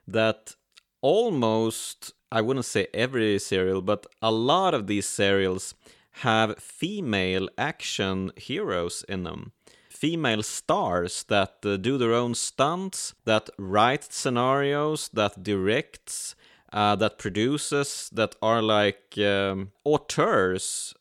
that almost i wouldn't say every serial but a lot of these serials have female action heroes in them female stars that uh, do their own stunts that write scenarios that directs uh, that produces that are like um, auteurs uh,